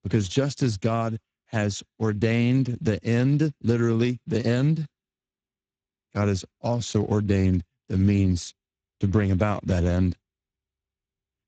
Because just as God has ordained the end, literally the end. God has also ordained the means to bring about that end